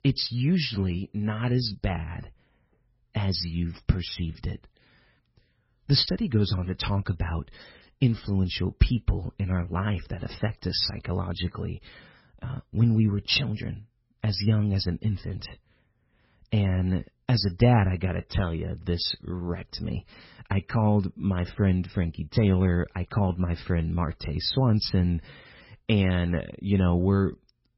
It's usually not as bad as you've perceived it. The study goes on to talk about. Influential people in our life that affect us psychologically uh, when we were children, as young as an infant. And as a dad, I got to tell you, this wrecked me. I called my friend Frankie Taylor, I called my friend Marte Swanson, and, you know,